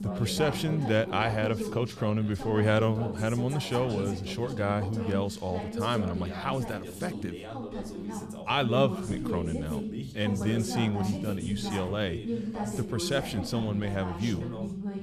the perception that i had of coach cronin before we had him, had him on the show was a short guy who yells all the time and i'm like how is that effective i love mick cronin now and then seeing what he's done at ucla the perception someone may have of you